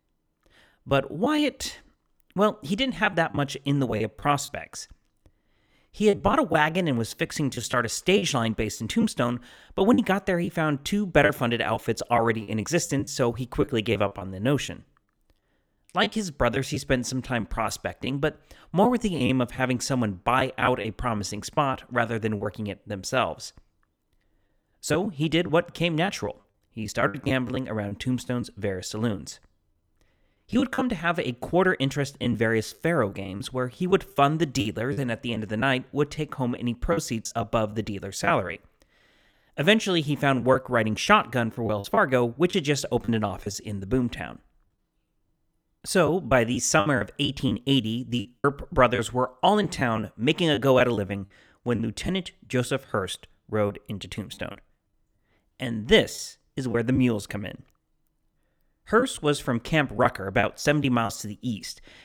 But Wyatt. well, he didn't have that much in the way of prospects. He had bought a wagon and was fixing to start a stage line based in Tombstone, but when he got there, he found two better funded outfits already in existence, so he quickly gave up on the notion. Like his brothers, he spent some time prospecting, but more with the aim of having someone buy out a promising spot rather than working it themselves. So he did what came natural. He started gambling around Tombstone's various saloons. He would come to have a quarter interest in various faro games, where he would fund the dealers and at the end of the night would take home any proceeds above the dealer's salary. Eventually, he found work writing shotgun for Wells Fargo, which had just opened an office in the boomtown. So, by the summer of 1880, the Earp brothers were all in town making a go at a living when Lieutenant Joseph Hurst rode into Tombstone. And this is where the mules come in. Hearst was from Camp Rucker, about 70 miles to the east,